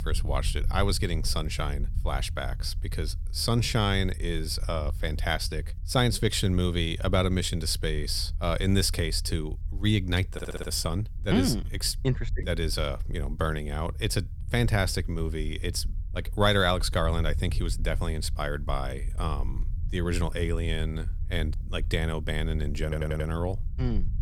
first watched it, I was getting Sunshine flashbacks because Sunshine is a fantastic science fiction movie about a mission to space. Uh, in this case, to reignite the sun that mm, is ex- interesting. That is a uh, you know burning out. It's a fantastic movie. It's like writer Alex Garland. I think he was definitely inspired by um the original Alien and like Dan O'Bannon in general. Mm.